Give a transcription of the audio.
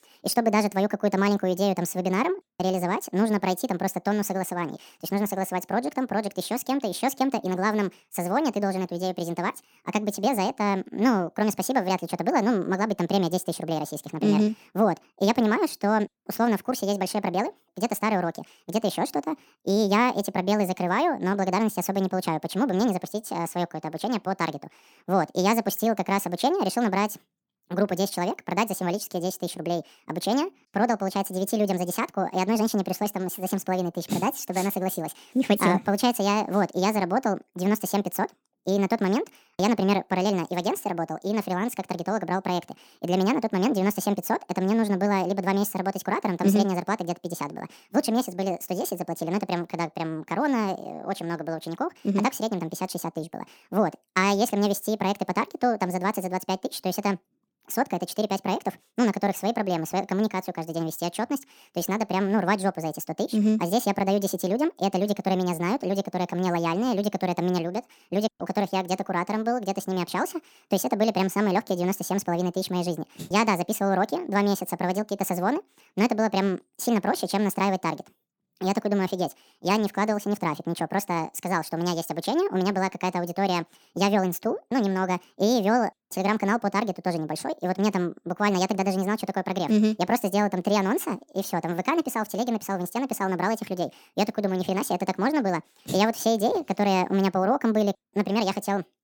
И чтобы даже твою какую-то маленькую идею там с вебинаром реализовать, нужно пройти там просто тонну согласований. То есть нужно согласовать с проектом, проект еще с кем-то, еще с кем-то, и на главном созвоне ты должен эту идею презентовать, а как бы тебе за это, ну, кроме спасибо, вряд ли что-то было, ну, могла быть там премия 10 тысяч рублей российских, например. Mm-hmm. Вот. И я понимаю, что условно в курсе есть большие пробелы, где-то старые уроки, где-то еще что-то, и я эти пробелы закрываю, но благодарности особо не получаю. Почему бы мне не запустить свое какое-то обучение по таргету? Вот. И я запустил как раз обучение, решил набрать группу 10 человек, продать за символические 10 тысяч рублей обучение, продал, получается, 9 людям за десятку, и одной женщине пришлось там за половиной тысяч продать, чтобы она согласилась. Не хватило. получается, я вот, и я заработал 97 500, и на тот момент я, например, параллельно и в агентстве работал, и на фриланс как таргетолог брал проекты. И для меня на тот момент 97 500, это мне нужно было либо два месяца работать куратором, там mm-hmm. средняя зарплата где-то 50 была. В лучший месяц были 110 заплатили, но это прям когда прям корона, очень много было учеников, mm-hmm. а так в среднем там 50-60 тысяч было. вот. А если мне вести проекты по таргету, там за 20-25 за тысяч, то есть это... Сотка — это 4-5 проектов, ну, на которых свои проблемы, свою коммуникацию каждый день вести, отчетность. То есть надо прям, ну, рвать жопу за эти 100 тысяч. Mm-hmm. А здесь я продаю 10 людям, и это люди, которые меня знают, люди, которые ко мне лояльны, люди, которые там меня любят, люди, у которых я где-то куратором был, где-то с ними общался. То есть это были прям самые легкие 97,5 тысяч в моей жизни. Я, да, записывал уроки два месяца, проводил какие-то созвоны, но это было прям сильно проще, чем настраивать таргет. Я такой думаю: офигеть! Я не вкладывался ни в трафик, ничего. Просто сказал, что у меня есть обучение, у меня была какая-то аудитория: я вел инсту, ну, немного, и вел телеграм-канал по таргету тоже небольшой. И вот мне там буквально, я тогда даже не знал, что такое прогрев, mm-hmm. я просто сделал там три анонса, и все. Там в ВК написал, в Телеге написал, в Инсте написал, набрал этих людей. Я такой думаю, ни хрена себе, это так можно было. И я вот все идеи, которые у меня по урокам были, например, я хотел